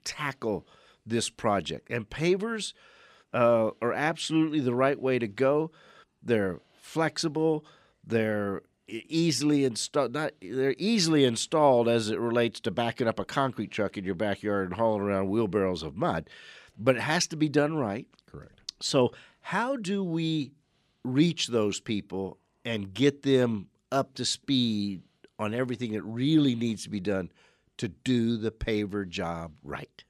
tackle this project and pavers uh, are absolutely the right way to go. They're flexible. They're easily insta- not, They're easily installed as it relates to backing up a concrete truck in your backyard and hauling around wheelbarrows of mud. But it has to be done right. Correct. So how do we reach those people and get them up to speed on everything that really needs to be done? To do the paver job right,